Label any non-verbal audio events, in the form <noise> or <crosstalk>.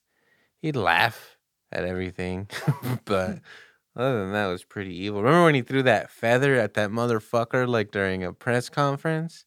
he'd laugh at everything, <laughs> but. <laughs> Other than that it was pretty evil. remember when he threw that feather at that motherfucker like during a press conference